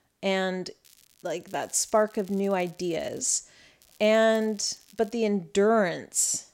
and like that spark of new ideas. And but the endurance,